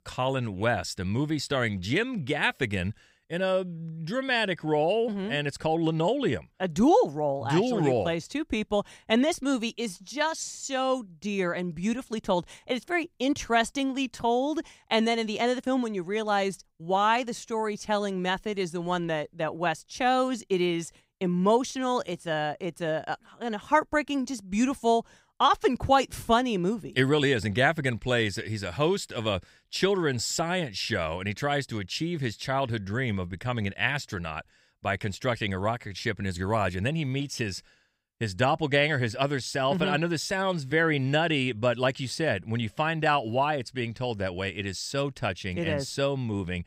Colin West, a movie starring Jim Gaffigan. In a dramatic role, mm-hmm. and it's called Linoleum. A dual role dual actually plays two people, and this movie is just so dear and beautifully told. And it's very interestingly told, and then at the end of the film, when you realized why the storytelling method is the one that that West chose, it is emotional. It's a it's a kind of heartbreaking, just beautiful often quite funny movie. It really is. And Gaffigan plays he's a host of a children's science show and he tries to achieve his childhood dream of becoming an astronaut by constructing a rocket ship in his garage and then he meets his his doppelganger his other self mm-hmm. and I know this sounds very nutty but like you said when you find out why it's being told that way it is so touching it and is. so moving.